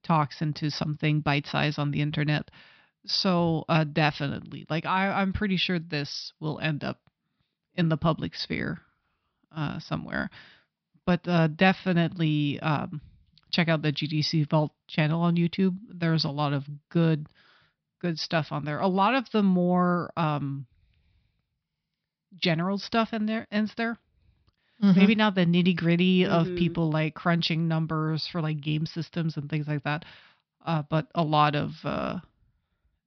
talks into something bite-sized on the internet. So, uh, definitely, like I, I'm pretty sure this will end up in the public sphere uh, somewhere. But uh, definitely um, check out the GDC Vault channel on YouTube. There's a lot of good good stuff on there. A lot of the more um, general stuff in there ends there. Mm-hmm. Maybe not the nitty gritty mm-hmm. of people like crunching numbers for like game systems and things like that. Uh, but a lot of uh,